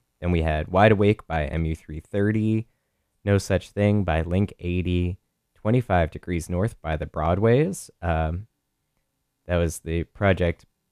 Then we had Wide Awake by MU330, No Such Thing by Link80, 25 Degrees North by The Broadways. Um, that was the project